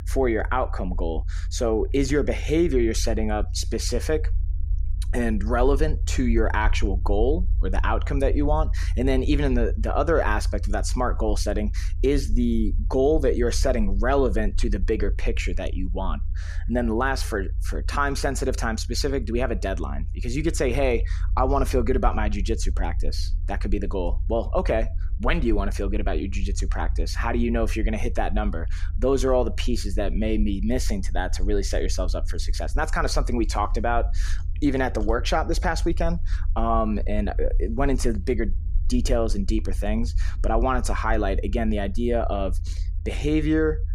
for your outcome goal. So is your behavior you're setting up specific? and relevant to your actual goal or the outcome that you want and then even in the, the other aspect of that smart goal setting is the goal that you're setting relevant to the bigger picture that you want and then last for, for time sensitive time specific do we have a deadline because you could say hey i want to feel good about my jiu jitsu practice that could be the goal well okay when do you want to feel good about your jiu jitsu practice how do you know if you're going to hit that number those are all the pieces that may be missing to that to really set yourselves up for success and that's kind of something we talked about even at the workshop this past weekend, um, and it went into bigger details and deeper things. But I wanted to highlight again the idea of behavior